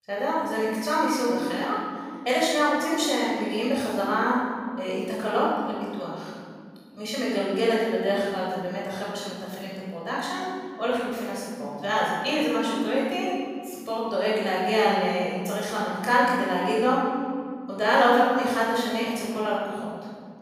בסדר? זה מקצוע מסוג אחר. אלה שני ערוצים שמגיעים בחזרה אה, עם תקלות לפיתוח. מי שמגלגל את זה בדרך כלל זה באמת החבר'ה שמתפעילים את הפרודקשן, או לחילופין הספורט. ואז, אם זה משהו קריטי, ספורט דואג להגיע ל... אם צריך למנכ״ל כדי להגיד לו, הודעה לא עוברת מאחד לשני אצל כל הלקוחות.